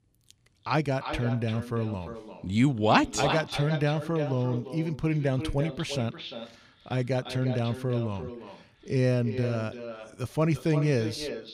I got turned down for a loan. You what? I got turned down for a loan, even putting down 20%. I got turned down for a loan. And uh, the funny thing is,